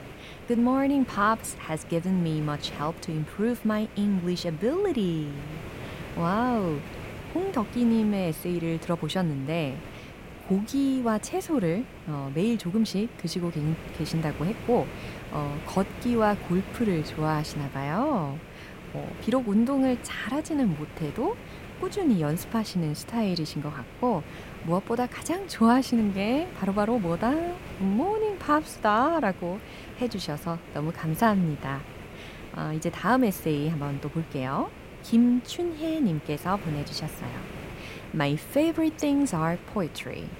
Good Morning Pops has given me much help to improve my English ability. 와우, wow. 홍덕기님의 에세이를 들어보셨는데 고기와 채소를 어, 매일 조금씩 드시고 계신, 계신다고 했고 어, 걷기와 골프를 좋아하시나봐요. 어, 비록 운동을 잘하지는 못해도 꾸준히 연습하시는 스타일이신 것 같고 무엇보다 가장 좋아하시는 게 바로바로 바로 뭐다? 굿모닝 팝스다라고 해 주셔서 너무 감사합니다. 어, 이제 다음 에세이 한번 또 볼게요. 김춘혜 님께서 보내 주셨어요. My favorite things are poetry,